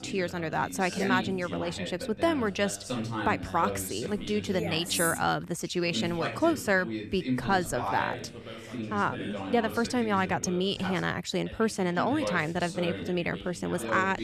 years under that so i can yeah. imagine your relationships with them were just by proxy like due to the yes. nature of the situation we're closer because of that um, yeah the first time y'all i got to meet hannah actually in person and the only time that i've been able to meet her in person was at